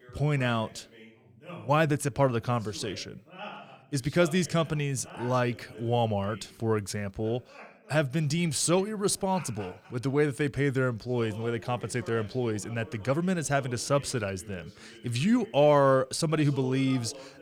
point out why that's a part of the conversation is because these companies like walmart for example have been deemed so irresponsible with the way that they pay their employees and the way they compensate their employees, and that the government is having to subsidize them. If you are somebody who believes